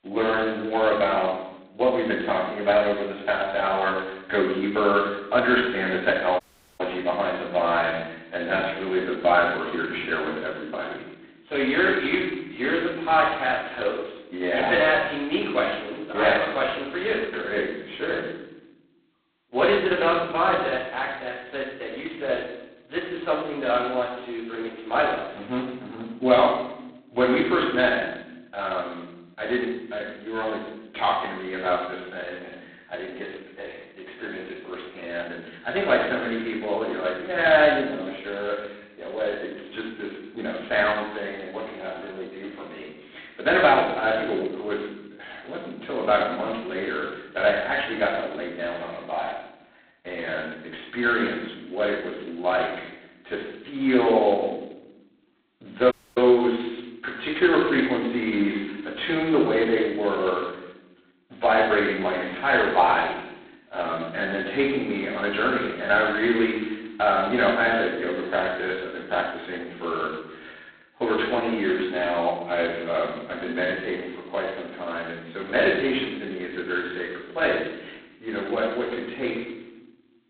learn more about. What we've been talking about over this past hour, go deeper, understand the technology behind the vibe, and that's really the vibe we're here to share with everybody. So you're you you're the podcast host. Yeah, you've been asking me questions. Yeah. I have a question for you. Great, sure. What is it about the vibe that act that said that you said this is something that I want to bring into my life? Mm-hmm. Mm-hmm. Well, when we first met, um, I didn't. I, you were only talking to me about this thing and I didn't get to f- experience it firsthand. And I think like so many people, you're like, yeah, you know, sure. Yeah, what well, It's just this, you know, sound thing. And what can that really do for me? But then about, I think it was, it wasn't until about a month later that I actually got to lay down on a vibe and experience what it was like to feel those particular frequencies attuned the way they were. Vibrating my entire body, um, and then taking me on a journey, and I really, um, you know, I have a yoga practice. I've been practicing for over twenty years now. I've um, I've been meditating for quite some time, and so meditation to me is a very sacred place. You know what what could take